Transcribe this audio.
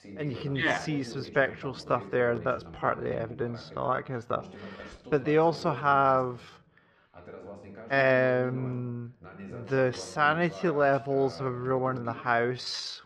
and you can yeah. see some spectral stuff there and that's part of the evidence and all that kind of stuff but they also have um the sanity levels of everyone in the house